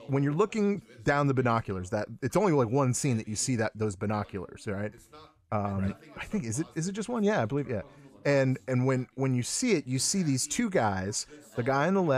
when you're looking down the binoculars that it's only like one scene that you see that those binoculars right? Um, right i think is it is it just one yeah i believe yeah and and when when you see it you see these two guys the guy on the